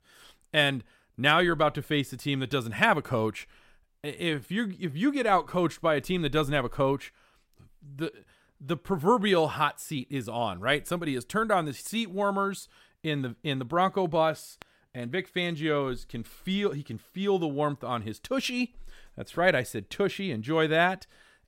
And now you're about to face a team that doesn't have a coach, if you if you get out coached by a team that doesn't have a coach, the, the proverbial hot seat is on, right? Somebody has turned on the seat warmers in the in the Bronco bus and Vic Fangio can feel he can feel the warmth on his tushy. That's right, I said tushy. Enjoy that.